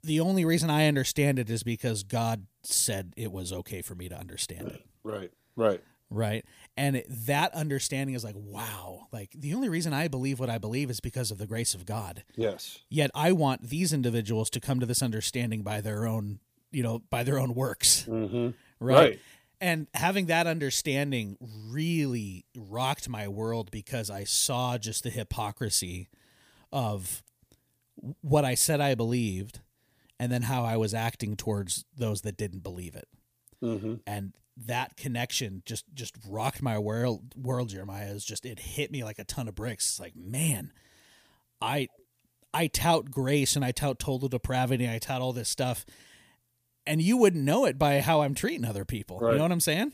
the only reason I understand it is because God said it was okay for me to understand it. Right, right, right. And it, that understanding is like, wow, like the only reason I believe what I believe is because of the grace of God. Yes. Yet I want these individuals to come to this understanding by their own, you know, by their own works. Mm-hmm. Right? right. And having that understanding really rocked my world because I saw just the hypocrisy of what I said I believed and then how I was acting towards those that didn't believe it. Mm-hmm. And that connection just just rocked my world world jeremiah it just it hit me like a ton of bricks it's like man i i tout grace and i tout total depravity i tout all this stuff and you wouldn't know it by how i'm treating other people right. you know what i'm saying